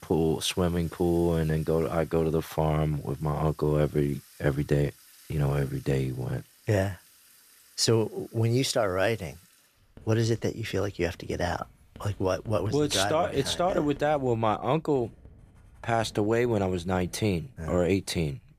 pool swimming pool and then go to, i'd go to the farm with my uncle every every day you know every day he went yeah so when you start writing what is it that you feel like you have to get out? Like what what was well, the it Well, start, It started that? with that Well, my uncle passed away when I was 19 uh-huh. or 18